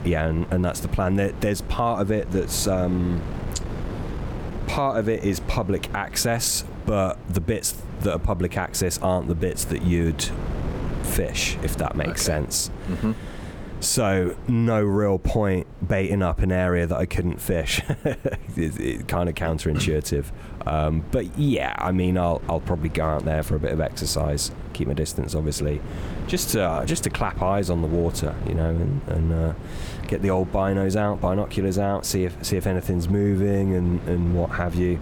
yeah and and that's the plan there, there's part of it that's um part of it is public access but the bits that are public access aren't the bits that you'd fish if that makes okay. sense mm-hmm. so no real point baiting up an area that i couldn't fish it's it, kind of counterintuitive um but yeah i mean i'll i'll probably go out there for a bit of exercise Keep my distance, obviously. Just, uh, just to clap eyes on the water, you know, and and uh, get the old binos out, binoculars out, see if see if anything's moving and and what have you.